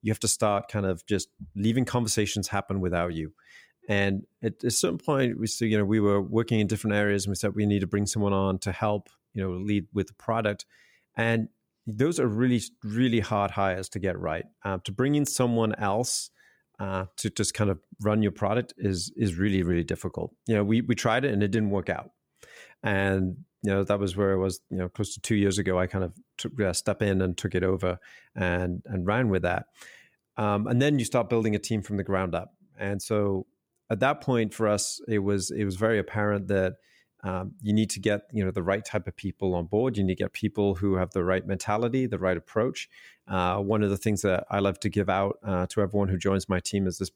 you have to start kind of just leaving conversations happen without you. And at a certain point, we see, you know we were working in different areas, and we said we need to bring someone on to help, you know, lead with the product, and those are really really hard hires to get right uh, to bring in someone else uh, to just kind of run your product is is really really difficult you know we, we tried it and it didn't work out and you know that was where i was you know close to two years ago i kind of took uh, step in and took it over and and ran with that um, and then you start building a team from the ground up and so at that point for us it was it was very apparent that um, you need to get you know the right type of people on board. You need to get people who have the right mentality, the right approach. Uh, one of the things that I love to give out uh, to everyone who joins my team is this